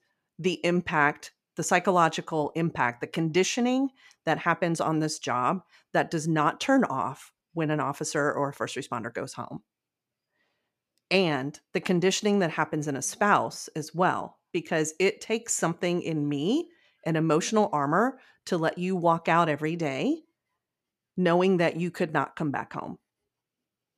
the impact, the psychological impact, the conditioning that happens on this job that does not turn off when an officer or a first responder goes home. And the conditioning that happens in a spouse as well, because it takes something in me. An emotional armor to let you walk out every day knowing that you could not come back home.